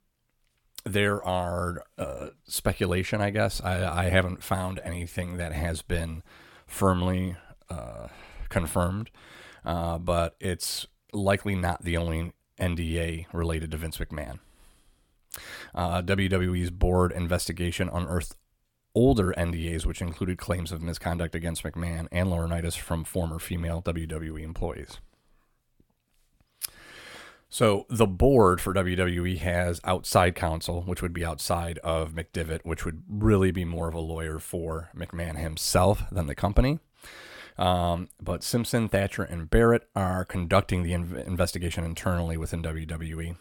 there are uh, speculation. I guess I, I haven't found anything that has been firmly uh, confirmed, uh, but it's likely not the only NDA related to Vince McMahon. Uh, WWE's board investigation unearthed older NDAs, which included claims of misconduct against McMahon and Laurinaitis from former female WWE employees. So the board for WWE has outside counsel, which would be outside of McDivitt, which would really be more of a lawyer for McMahon himself than the company. Um, but Simpson, Thatcher, and Barrett are conducting the in- investigation internally within WWE.